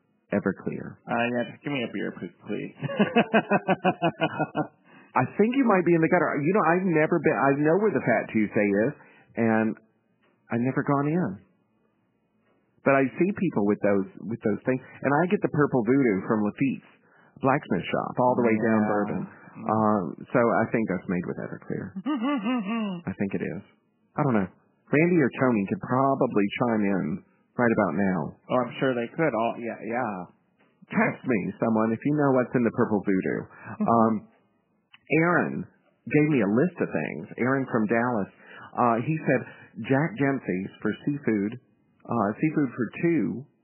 ever clear. Uh, yeah, give me a beer, please. I think you might be in the gutter. You know, I've never been, I know where the Fat Tuesday is, and I've never gone in. But I see people with those, with those things. And I get the purple voodoo from Lafitte's blacksmith shop all the yeah. way down Bourbon. Uh, so I think that's made with Everclear. I think it is. I don't know. Randy or Tony could probably chime in right about now. Oh, I'm sure they could all. Oh, yeah, yeah. Text me someone if you know what's in the purple voodoo. Um, Aaron gave me a list of things. Aaron from Dallas. Uh, he said Jack Dempsey's for seafood. Uh, seafood for two.